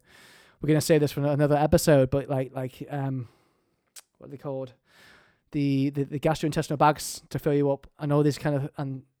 we're going to say this for another episode, but like, like, um what are they called? The the, the gastrointestinal bags to fill you up and all these kind of and.